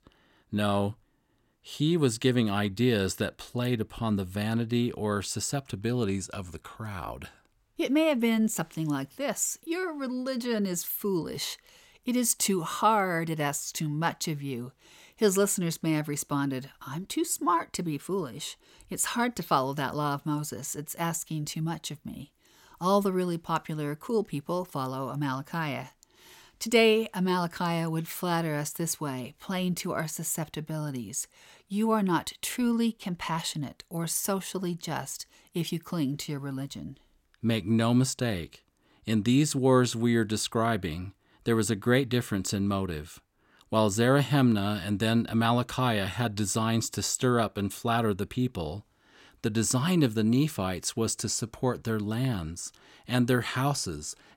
No, he was giving ideas that played upon the vanity or susceptibilities of the crowd. It may have been something like this Your religion is foolish. It is too hard. It asks too much of you. His listeners may have responded I'm too smart to be foolish. It's hard to follow that law of Moses. It's asking too much of me. All the really popular, cool people follow Amalickiah. Today Amalekiah would flatter us this way, playing to our susceptibilities, you are not truly compassionate or socially just if you cling to your religion. Make no mistake, in these wars we are describing, there was a great difference in motive. While Zarahemna and then Amalekiah had designs to stir up and flatter the people, the design of the Nephites was to support their lands, and their houses,